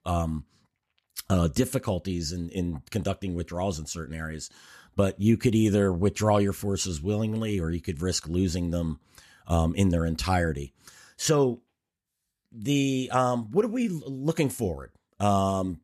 um, uh difficulties in in conducting withdrawals in certain areas but you could either withdraw your forces willingly, or you could risk losing them um, in their entirety. So, the um, what are we looking forward? Um,